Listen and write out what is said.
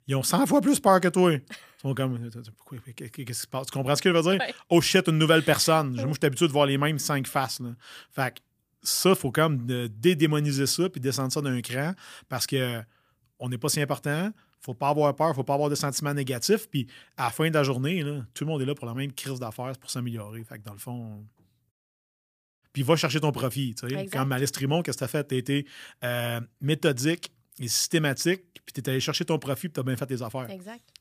ils ont 100 fois plus peur que toi. Ils sont comme, Qu'est-ce qui passe? tu comprends ce que je veux dire? Ouais. Oh shit, une nouvelle personne. J'ai, moi, je suis habitué de voir les mêmes cinq faces. Là. Fait que, ça, il faut comme dédémoniser ça, puis descendre ça d'un cran, parce qu'on n'est pas si important, faut pas avoir peur, faut pas avoir de sentiments négatifs, puis à la fin de la journée, là, tout le monde est là pour la même crise d'affaires, c'est pour s'améliorer. Fait dans le fond. puis va chercher ton profit. Tu sais. Comme Alice Trimont, qu'est-ce que tu as fait? Tu été euh, méthodique et systématique, puis tu allé chercher ton profit, puis tu bien fait tes affaires. Exact.